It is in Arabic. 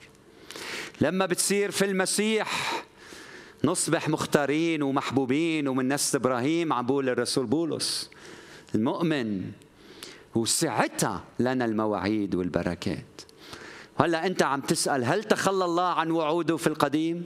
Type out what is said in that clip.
لما بتصير في المسيح نصبح مختارين ومحبوبين ومن نسل إبراهيم عبول الرسول بولس المؤمن وساعتها لنا المواعيد والبركات هلا انت عم تسال هل تخلى الله عن وعوده في القديم